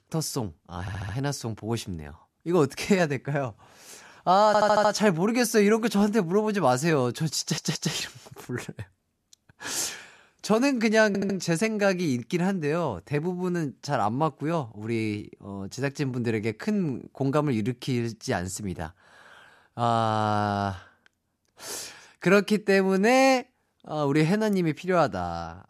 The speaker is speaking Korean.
저는 그냥 제 생각이 있긴 한데요. 대부분은 잘안 맞고요. 우리, 어, 제작진분들에게 큰 공감을 일으키지 않습니다. 아, 그렇기 때문에, 어, 우리 헤나님이 필요하다.